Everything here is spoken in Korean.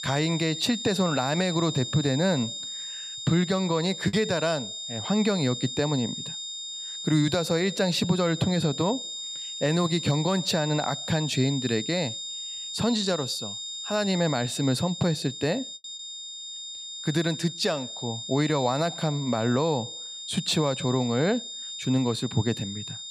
가인계의 칠대손 라멕으로 대표되는 불경건이 극에 달한 환경이었기 때문입니다. 그리고 유다서 1장 15절을 통해서도 에녹이 경건치 않은 악한 죄인들에게 선지자로서 하나님의 말씀을 선포했을 때 그들은 듣지 않고 오히려 완악한 말로 수치와 조롱을 주는 것을 보게 됩니다.